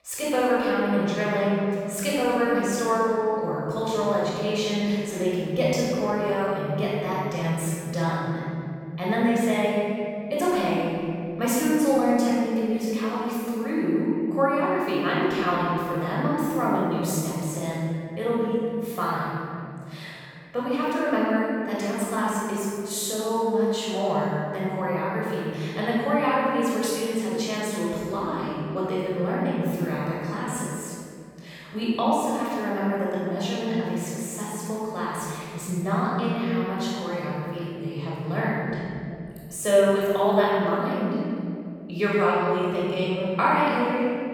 skip over counting and drilling, skip over historical or cultural education so they can get to the choreo and get that dance done. And then they say, It's okay. My students will learn technique and musicality through choreography. I'm counting for them, I'm throwing new steps in. It'll be fine. But we have to remember that dance class is so much more than choreography, and that choreography is where students have a chance to apply what they've been learning throughout their classes. We also have to remember that the measurement of a successful class is not in how much choreography they have learned. So, with all that in mind, you're probably thinking, All right, Hillary,